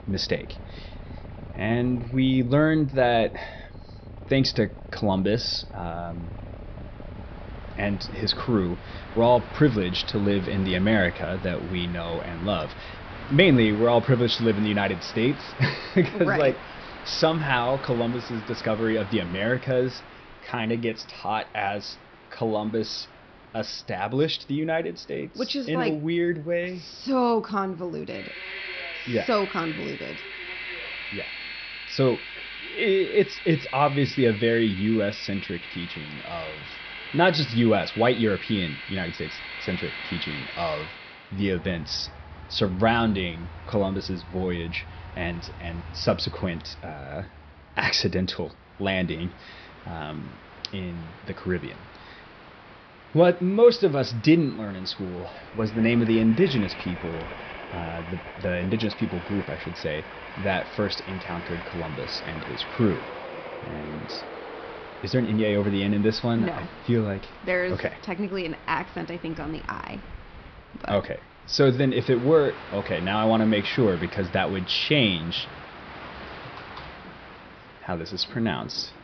mistake. And we learned that thanks to Columbus um, and his crew, we're all privileged to live in the America that we know and love. Mainly, we're all privileged to live in the United States because, right. like, somehow Columbus's discovery of the Americas kind of gets taught as columbus established the united states which is in like a weird way so convoluted yeah. so convoluted yeah so it's it's obviously a very us-centric teaching of not just us white european united states-centric teaching of the events surrounding columbus's voyage and and subsequent uh, accidental landing um, in the Caribbean, what most of us didn't learn in school was the name of the indigenous people, uh, the the indigenous people group, I should say, that first encountered Columbus and his crew. And is there an inye over the "n" in this one? No. I feel like there's okay. technically an accent, I think, on the "i." But... Okay, so then if it were okay, now I want to make sure because that would change how this is pronounced.